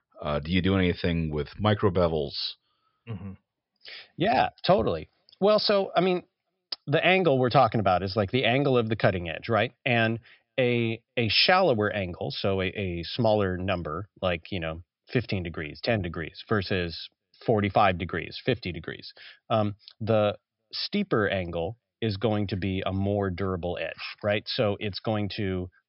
Uh, do you do anything with micro bevels? Mm-hmm. Yeah, totally. Well, so I mean, the angle we're talking about is like the angle of the cutting edge, right? And a a shallower angle, so a, a smaller number, like you know, fifteen degrees, ten degrees, versus forty five degrees, fifty degrees. Um, the steeper angle is going to be a more durable edge, right? So it's going to